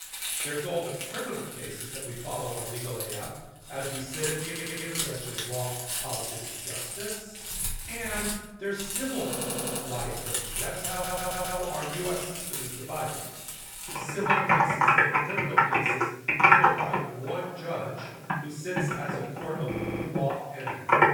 there's all the criminal cases that we follow on legal af as we sit at the intersection of law politics and justice and there's civil liability that's how our us system is divided civil cases and criminal cases handled by one judge who sits as a court of law and equity